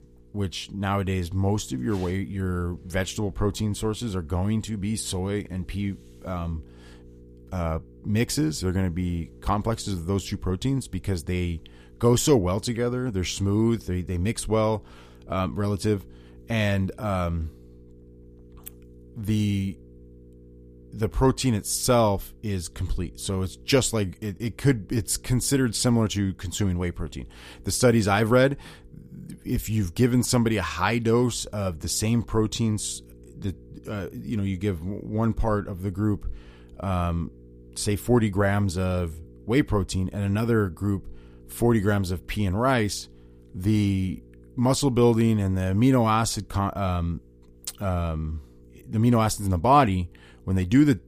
which nowadays most of your weight, your vegetable protein sources are going to be soy and pea. Um, uh, mixes they're going to be complexes of those two proteins because they go so well together they're smooth they they mix well um, relative and um, the the protein itself is complete so it's just like it, it could it's considered similar to consuming whey protein the studies I've read if you've given somebody a high dose of the same proteins that uh, you know you give one part of the group um, say 40 grams of whey protein and another group, 40 grams of pea and rice, the muscle building and the amino acid um, um, the amino acids in the body, when they do the,